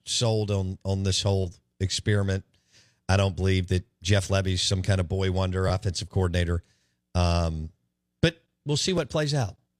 sold on on this whole experiment. I don't believe that Jeff is some kind of boy wonder offensive coordinator. Um, but we'll see what plays out.